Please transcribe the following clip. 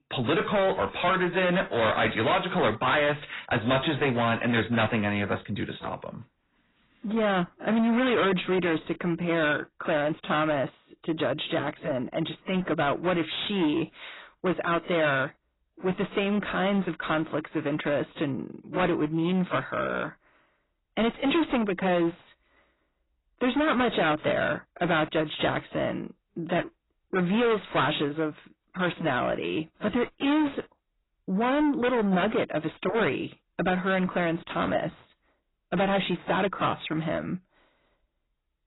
political or partisan or ideological or biased as much as they want, and there's nothing any of us can do to stop them. Yeah. I mean, you really urged readers to compare Clarence Thomas to Judge Jackson and just think about what if she was out there with the same kinds of conflicts of interest and what it would mean for her. And it's interesting because. There's not much out there about Judge Jackson that reveals flashes of personality, but there is one little nugget of a story about her and Clarence Thomas, about how she sat across from him